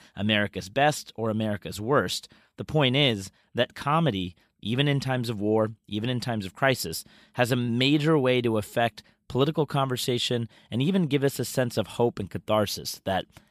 America's best or America's worst, the point is that comedy, even in times of war, even in times of crisis, has a major way to affect political conversation and even give us a sense of hope and catharsis that